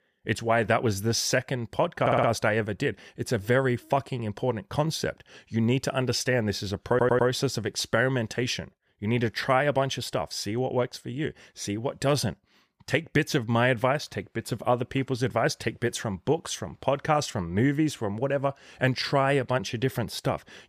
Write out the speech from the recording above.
It's why that was the second podcast I ever did. It's a very fucking important concept. You need to understand this is a process of experimentation. You need to try a bunch of stuff, see what works for you, see what doesn't. Take bits of my advice, take bits of other people's advice, take bits from books, from podcasts, from movies, from whatever, and try a bunch of different stuff.